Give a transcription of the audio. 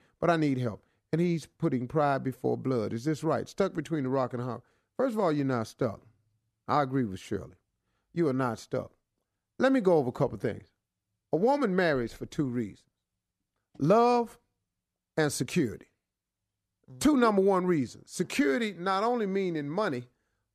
But I need help, and he's putting pride before blood. Is this right? Stuck between the rock and hard. First of all, you're not stuck. I agree with Shirley. You are not stuck. Let me go over a couple of things. A woman marries for two reasons: love and security. Two number one reasons. Security not only meaning money.